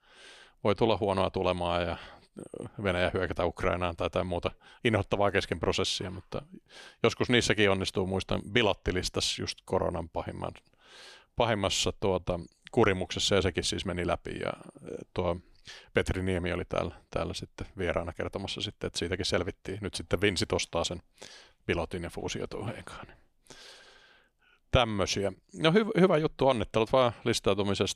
voi tulla huonoa tulemaa ja Venäjä hyökätä Ukrainaan tai jotain muuta innoittavaa kesken prosessia, mutta joskus niissäkin onnistuu muistan bilattilistas just koronan pahimmassa, pahimmassa tuota, kurimuksessa ja sekin siis meni läpi ja tuo Petri Niemi oli täällä, täällä, sitten vieraana kertomassa, sitten, että siitäkin selvittiin. Nyt sitten Vinsi ostaa sen pilotin ja fuusiotuheenkaan. Niin. Tämmöisiä. No hyv- hyvä juttu, onnittelut vaan